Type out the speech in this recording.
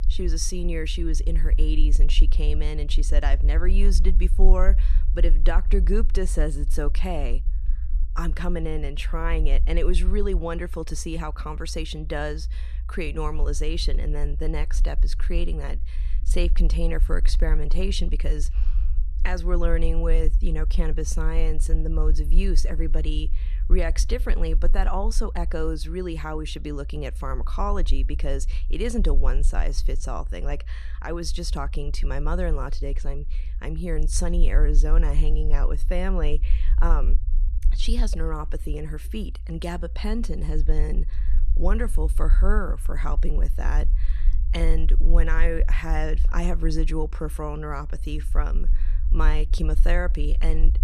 she was a senior. She was in her eighties and she came in and she said, I've never used it before, but if Dr. Gupta says it's okay, I'm coming in and trying it. And it was really wonderful to see how conversation does create normalization. And then the next step is creating that safe container for experimentation because as we're learning with you know cannabis science and the modes of use, everybody reacts differently. But that also echoes really how we should be looking at pharmacology because it isn't a one size fits all thing. Like I was just talking to my mother in law today because I'm I'm here in sunny Arizona hanging out with family. Um, she has neuropathy in her feet, and gabapentin has been wonderful for her for helping with that. And when I had I have residual peripheral neuropathy from my chemotherapy and